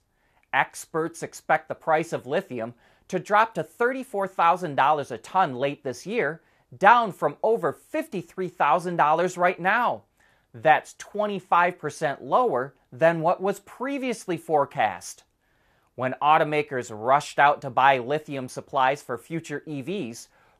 Experts expect the price of lithium to drop to $34,000 a ton late this year, down from over $53,000 right now. That's 25% lower than what was previously forecast. When automakers rushed out to buy lithium supplies for future EVs,